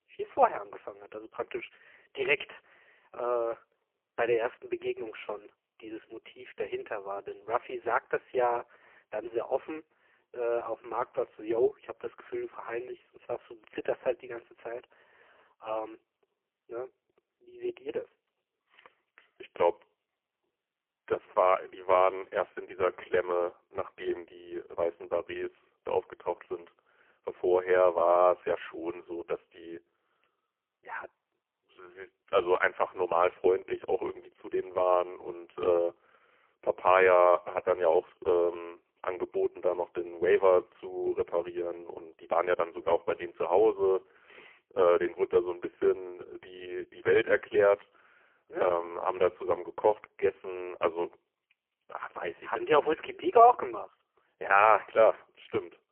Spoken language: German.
viel vorher angefangen hat? Also praktisch direkt äh, bei der ersten Begegnung schon dieses Motiv dahinter war, denn Ruffy sagt das ja dann sehr offen auf dem Marktplatz so yo, ich habe das Gefühl verheimlicht, sonst was, du, du zitterst halt die ganze Zeit. Ähm, ne? Wie seht ihr das? Ich glaube, das war die waren erst in dieser Klemme, nachdem die weißen Barets da aufgetaucht sind. Vorher war es ja schon so, dass die ja sie, also einfach normal freundlich auch irgendwie zu denen waren und äh Papaya ja, hat dann ja auch ähm, angeboten, da noch den Waiver zu reparieren. Und die waren ja dann sogar auch bei denen zu Hause. Äh, den wurde da so ein bisschen die, die Welt erklärt. Ja. Ähm, haben da zusammen gekocht, gegessen. Also, ach, weiß ich haben jetzt nicht. Haben die auch Whiskey Peak auch gemacht? Ja, klar, stimmt.